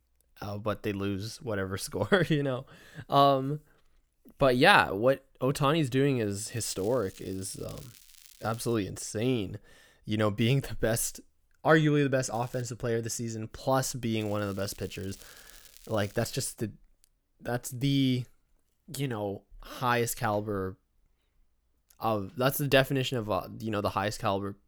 oh, but they lose whatever score you know um, but yeah what Otani's doing is historic is um, absolutely insane you know being the best arguably the best offensive player of the season plus being one of the best pitchers like that's just the that's the you know Highest caliber of that's the definition of uh, you know the highest caliber